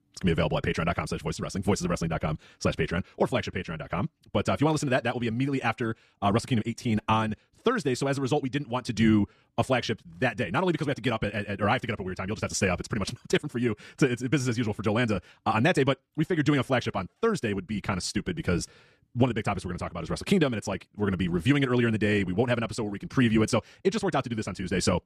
It's gonna be available at patreon.com slash Voices of Wrestling, Voices of Wrestling slash Patreon or Flagship Patreon dot But uh, if you want to listen to that, that will be immediately after uh, Wrestle Kingdom eighteen on thursday so as a result we didn't want to do a flagship that day not only because we have to get up at, at, at or i have to get up a weird time you'll just have to stay up it's pretty much different for you to, it's business as usual for jolanda uh, on that day but we figured doing a flagship on thursday would be kind of stupid because one of the big topics we're going to talk about is Wrestle Kingdom, and it's like we're going to be reviewing it earlier in the day. We won't have an episode where we can preview it. So it just worked out to do this on Tuesday. So